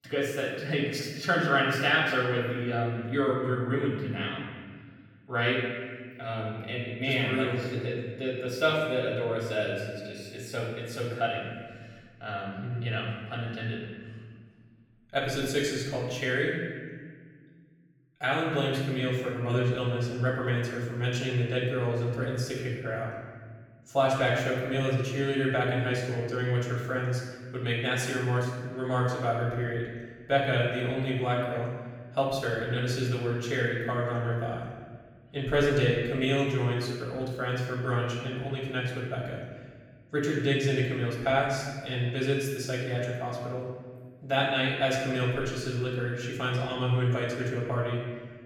gets that turns around and stabs her with the um, you're you're ruined now right um, and man like the, the, the stuff that adora says is just it's so it's so cutting um, mm-hmm. you know pun intended episode six is called cherry Alan blames Camille for her mother's illness and reprimands her for mentioning the dead girls and threatens to kick her out. Flashbacks show Camille as a cheerleader back in high school during which her friends would make nasty remor- remarks about her period. Becca, the only black girl, helps her and notices the word cherry carved on her thigh. In present day, Camille joins her old friends for brunch and only connects with Becca. Richard digs into Camille's past and visits the psychiatric hospital. That night, as Camille purchases liquor, she finds Amma, who invites her to a party.